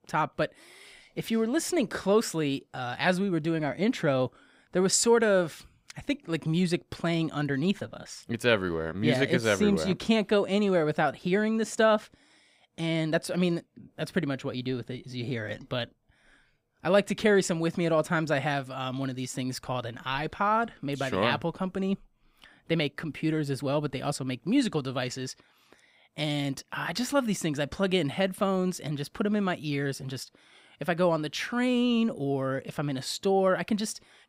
top, but if you were listening closely, uh, as we were doing our intro, there was sort of I think like music playing underneath of us. It's everywhere. Music yeah, is it everywhere. It seems you can't go anywhere without hearing the stuff and that's i mean that's pretty much what you do with it as you hear it but i like to carry some with me at all times i have um, one of these things called an ipod made by sure. the apple company they make computers as well but they also make musical devices and i just love these things i plug in headphones and just put them in my ears and just if i go on the train or if i'm in a store i can just